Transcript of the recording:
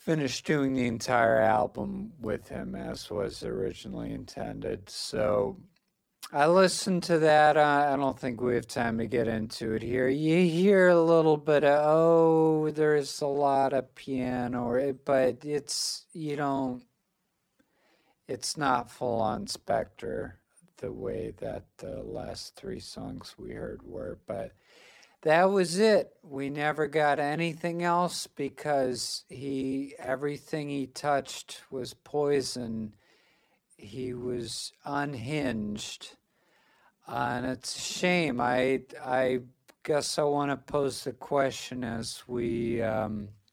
finish doing the entire album with him as was originally intended. So. I listened to that I don't think we have time to get into it here. You hear a little bit of oh there's a lot of piano but it's you don't. it's not full on specter the way that the last three songs we heard were but that was it. We never got anything else because he everything he touched was poison. He was unhinged. Uh, and it's a shame. I, I guess I want to pose the question as we um,